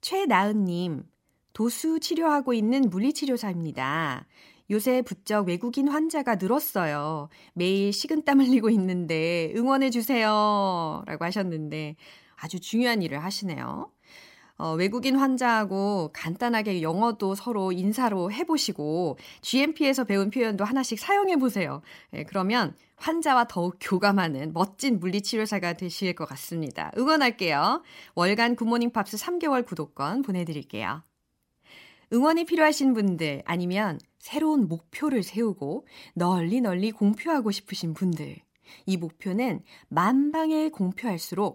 최나은님, 도수 치료하고 있는 물리치료사입니다. 요새 부쩍 외국인 환자가 늘었어요. 매일 식은땀 흘리고 있는데 응원해주세요. 라고 하셨는데 아주 중요한 일을 하시네요. 어, 외국인 환자하고 간단하게 영어도 서로 인사로 해보시고, GMP에서 배운 표현도 하나씩 사용해보세요. 예, 네, 그러면 환자와 더욱 교감하는 멋진 물리치료사가 되실 것 같습니다. 응원할게요. 월간 굿모닝팝스 3개월 구독권 보내드릴게요. 응원이 필요하신 분들, 아니면 새로운 목표를 세우고 널리 널리 공표하고 싶으신 분들. 이 목표는 만방에